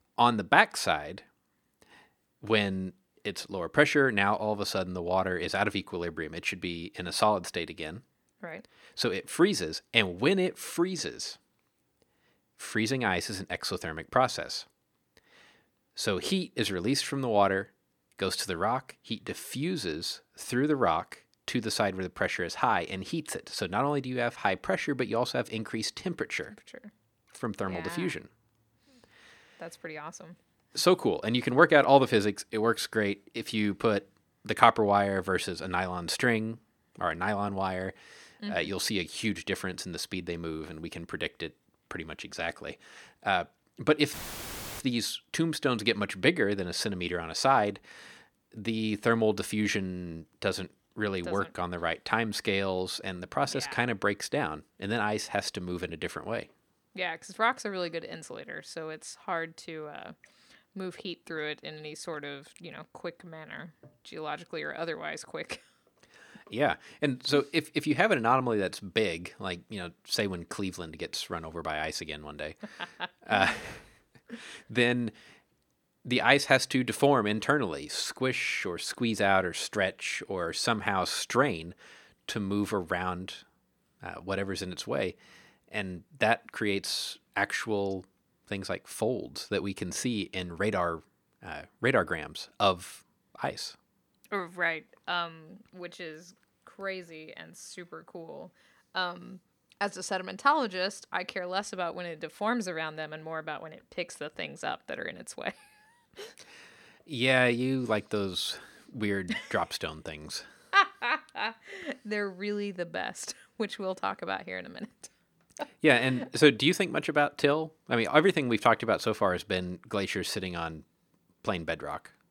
On the backside, when it's lower pressure, now all of a sudden the water is out of equilibrium. It should be in a solid state again. Right. So it freezes, and when it freezes, freezing ice is an exothermic process. So heat is released from the water. Goes to the rock, heat diffuses through the rock to the side where the pressure is high and heats it. So not only do you have high pressure, but you also have increased temperature, temperature. from thermal yeah. diffusion. That's pretty awesome. So cool. And you can work out all the physics. It works great if you put the copper wire versus a nylon string or a nylon wire. Mm-hmm. Uh, you'll see a huge difference in the speed they move, and we can predict it pretty much exactly. Uh, but if these tombstones get much bigger than a centimeter on a side, the thermal diffusion doesn't really doesn't. work on the right time scales and the process yeah. kind of breaks down and then ice has to move in a different way yeah because rocks are really good insulator so it's hard to uh, move heat through it in any sort of you know quick manner geologically or otherwise quick yeah and so if, if you have an anomaly that's big like you know say when cleveland gets run over by ice again one day uh, then the ice has to deform internally, squish or squeeze out or stretch or somehow strain to move around uh, whatever's in its way. And that creates actual things like folds that we can see in radar uh, grams of ice. Right, um, which is crazy and super cool. Um, as a sedimentologist, I care less about when it deforms around them and more about when it picks the things up that are in its way. Yeah, you like those weird dropstone things. They're really the best, which we'll talk about here in a minute. yeah, and so do you think much about till? I mean, everything we've talked about so far has been glaciers sitting on plain bedrock.